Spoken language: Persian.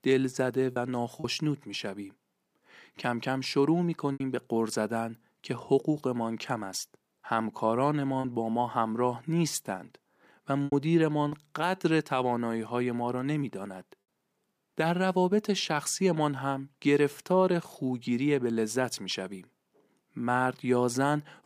دل زده و ناخشنود میشویم کم کم شروع میکنیم به غر زدن که حقوقمان کم است همکارانمان با ما همراه نیستند و مدیرمان قدر توانایی های ما را نمیداند در روابط شخصیمان هم گرفتار خوگیری به لذت میشویم مرد یا زن